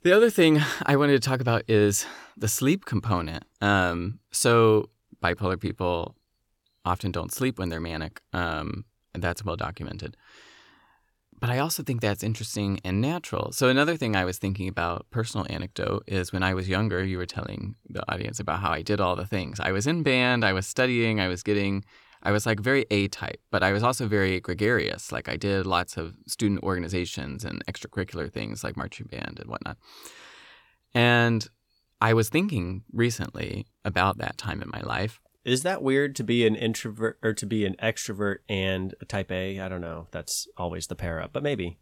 The other thing I wanted to talk about is the sleep component. Um, so, bipolar people often don't sleep when they're manic. Um, and that's well documented. But I also think that's interesting and natural. So, another thing I was thinking about, personal anecdote, is when I was younger, you were telling the audience about how I did all the things. I was in band, I was studying, I was getting. I was like very A type, but I was also very gregarious. Like I did lots of student organizations and extracurricular things, like marching band and whatnot. And I was thinking recently about that time in my life. Is that weird to be an introvert or to be an extrovert and a type A? I don't know. That's always the pair up, but maybe.